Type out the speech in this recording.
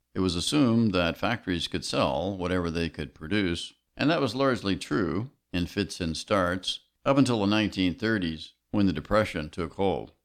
It was assumed that factories could sell whatever they could produce, and that was largely true in fits and starts up until the 1930s when the Depression took hold.